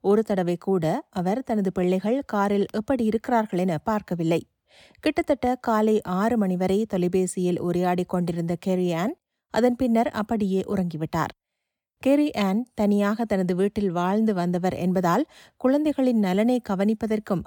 கூட அவர் தனது பிள்ளைகள் காரில் எப்படி இருக்கிறார்கள் என பார்க்கவில்லை கிட்டத்தட்ட காலை ஆறு மணி வரை தொலைபேசியில் உரையாடிக் கொண்டிருந்த கெரி ஆன் அதன் பின்னர் அப்படியே உறங்கிவிட்டார் கெரி ஆன் தனியாக தனது வீட்டில் வாழ்ந்து வந்தவர் என்பதால் குழந்தைகளின் நலனை கவனிப்பதற்கும்